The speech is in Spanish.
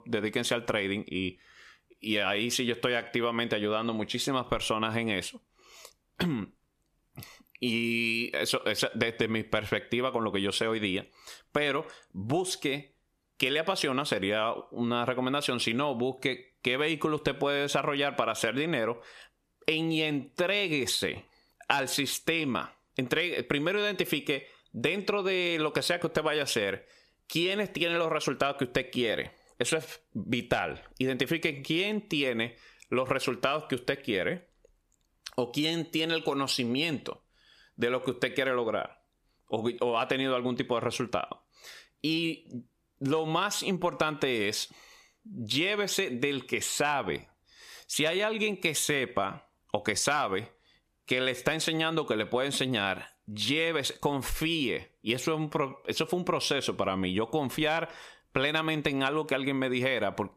dedíquense al trading. Y, y ahí sí, yo estoy activamente ayudando a muchísimas personas en eso. y eso es desde, desde mi perspectiva con lo que yo sé hoy día. Pero busque qué le apasiona, sería una recomendación. Si no, busque qué vehículo usted puede desarrollar para hacer dinero y entreguese al sistema. Entregue, primero identifique. Dentro de lo que sea que usted vaya a hacer, ¿quiénes tienen los resultados que usted quiere? Eso es vital. Identifique quién tiene los resultados que usted quiere o quién tiene el conocimiento de lo que usted quiere lograr o, o ha tenido algún tipo de resultado. Y lo más importante es, llévese del que sabe. Si hay alguien que sepa o que sabe que le está enseñando o que le puede enseñar. Llévese, confíe, y eso, es un pro, eso fue un proceso para mí. Yo confiar plenamente en algo que alguien me dijera, por,